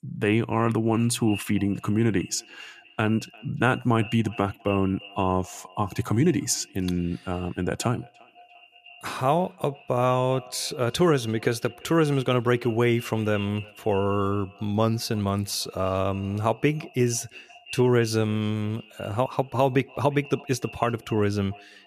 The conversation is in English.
they are the ones who are feeding the communities. And that might be the backbone of Arctic communities in, uh, in that time. How about uh, tourism? Because the tourism is going to break away from them for months and months. Um, How big is tourism? Uh, How how how big how big is the part of tourism